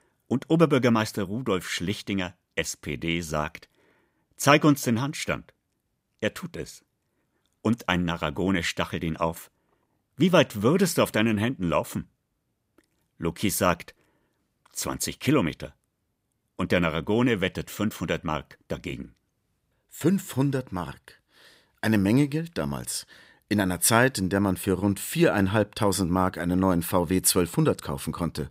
und Oberbürgermeister Rudolf Schlichtinger SPD sagt: "Zeig uns den Handstand." Er tut es. Und ein Naragone stachelt ihn auf. "Wie weit würdest du auf deinen Händen laufen?" Loki sagt: "20 Kilometer." Und der Naragone wettet 500 Mark dagegen. 500 Mark eine Menge gilt damals, in einer Zeit, in der man für rund 4.500 Mark einen neuen VW 1200 kaufen konnte